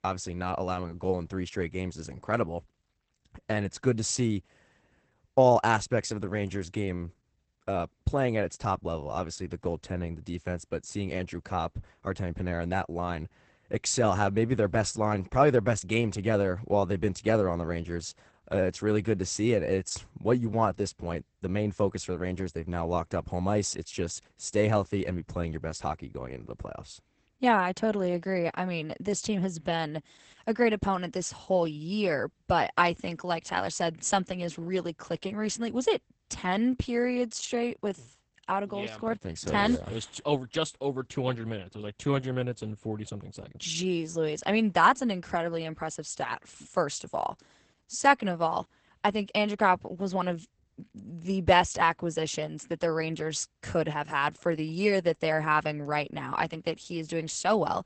Obviously, not allowing a goal in three straight games is incredible, and it's good to see all aspects of the Rangers game. Uh, playing at its top level, obviously the goaltending, the defense, but seeing Andrew Kopp, Artemi Panera, and that line excel, have maybe their best line, probably their best game together while they've been together on the Rangers. Uh, it's really good to see, and it. it's what you want at this point. The main focus for the Rangers, they've now locked up home ice. It's just stay healthy and be playing your best hockey going into the playoffs. Yeah, I totally agree. I mean, this team has been a great opponent this whole year, but I think, like Tyler said, something is really clicking recently. Was it? Ten periods straight without a goal yeah, scored. Ten. So. Yeah. It was over just over two hundred minutes. It was like two hundred minutes and forty something seconds. Jeez, Louise! I mean, that's an incredibly impressive stat. First of all, second of all, I think Andrew Krop was one of the best acquisitions that the Rangers could have had for the year that they're having right now. I think that he is doing so well.